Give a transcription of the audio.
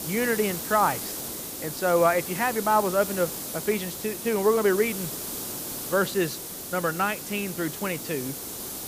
unity in christ and so uh, if you have your bibles open to ephesians 2 2 we're going to be reading verses number 19 through 22